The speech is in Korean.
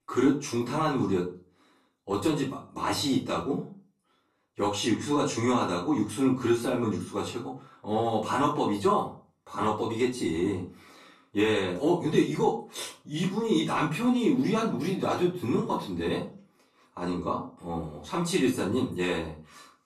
그릇 중탕한 물이었. 어쩐지 맛이 있다고? 역시 육수가 중요하다고? 육수는 그릇 삶은 육수가 최고? 어, 반어법이죠? 반어법이겠지. 예, 어, 근데 이거, 이분이, 이 남편이 우리 한, 우리 라디오 듣는 것 같은데? 아닌가? 어, 3714님, 예.